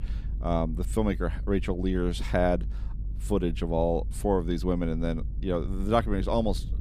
the filmmaker Rachel Lear's had footage of all four of these women and then you know the documentary is almost